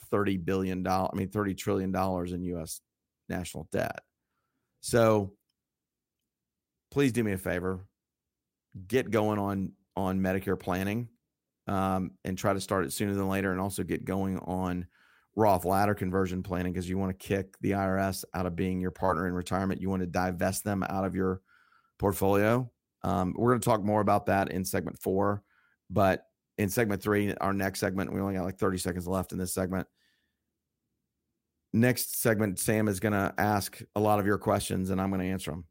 thirty billion I mean, thirty trillion dollars in U.S. national debt. So, please do me a favor, get going on on Medicare planning, um, and try to start it sooner than later. And also get going on Roth ladder conversion planning because you want to kick the IRS out of being your partner in retirement. You want to divest them out of your portfolio. Um, we're going to talk more about that in segment four, but in segment three our next segment we only got like 30 seconds left in this segment next segment sam is going to ask a lot of your questions and i'm going to answer them